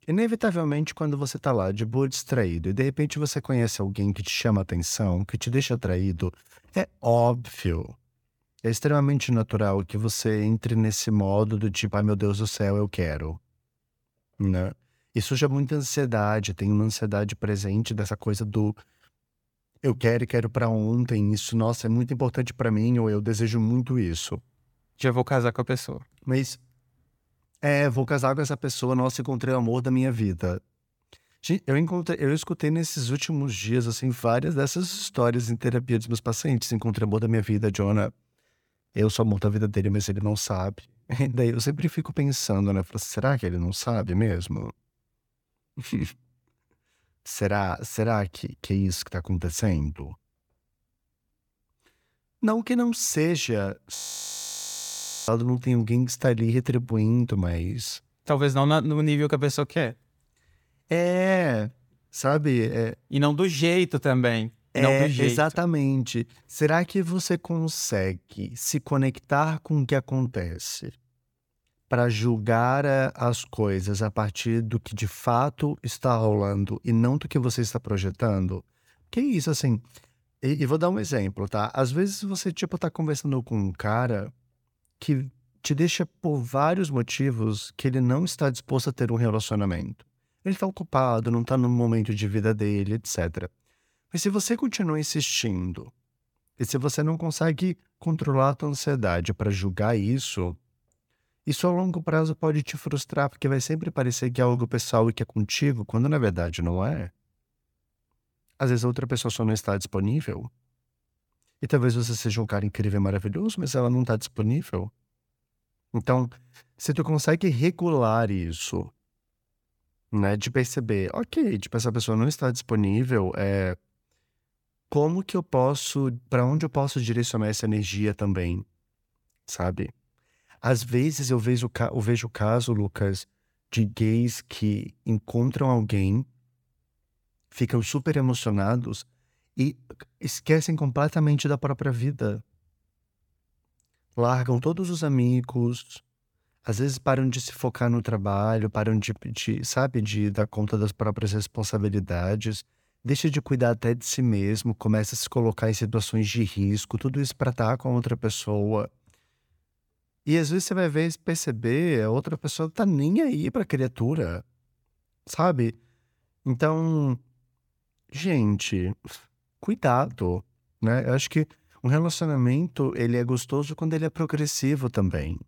inevitavelmente, quando você tá lá de boa distraído e, de repente, você conhece alguém que te chama atenção, que te deixa atraído, é óbvio, é extremamente natural que você entre nesse modo do tipo, ai, meu Deus do céu, eu quero, né? Isso já é muita ansiedade, tem uma ansiedade presente dessa coisa do eu quero e quero para ontem, isso, nossa, é muito importante para mim ou eu desejo muito isso. Já vou casar com a pessoa. Mas. É, vou casar com essa pessoa. Nossa, encontrei o amor da minha vida. Eu, encontrei, eu escutei nesses últimos dias assim, várias dessas histórias em terapia dos meus pacientes. Encontrei o amor da minha vida, Jonah. Eu sou amor da vida dele, mas ele não sabe. E daí eu sempre fico pensando, né? Falo, será que ele não sabe mesmo? será será que, que é isso que está acontecendo? Não que não seja, lado não tem alguém que está ali retribuindo, mas. Talvez não no nível que a pessoa quer. É, sabe? É. E não do jeito também. É, não do jeito. Exatamente. Será que você consegue se conectar com o que acontece para julgar as coisas a partir do que de fato está rolando e não do que você está projetando? Que é isso, assim. E vou dar um exemplo, tá? Às vezes você, tipo, está conversando com um cara que te deixa por vários motivos que ele não está disposto a ter um relacionamento. Ele está ocupado, não está no momento de vida dele, etc. Mas se você continua insistindo, e se você não consegue controlar a tua ansiedade para julgar isso, isso a longo prazo pode te frustrar, porque vai sempre parecer que é algo pessoal e que é contigo, quando na verdade não é. Às vezes outra pessoa só não está disponível. E talvez você seja um cara incrível e maravilhoso, mas ela não está disponível. Então, se tu consegue regular isso, né? De perceber, ok, tipo, essa pessoa não está disponível. É, como que eu posso, para onde eu posso direcionar essa energia também, sabe? Às vezes eu vejo o vejo caso, Lucas, de gays que encontram alguém Ficam super emocionados e esquecem completamente da própria vida. Largam todos os amigos. Às vezes param de se focar no trabalho, param de, de sabe, de dar conta das próprias responsabilidades, deixa de cuidar até de si mesmo, começa a se colocar em situações de risco, tudo isso para estar com outra pessoa. E às vezes você vai ver e perceber a outra pessoa tá nem aí para criatura, sabe? Então, Gente, cuidado, né? Eu acho que um relacionamento, ele é gostoso quando ele é progressivo também.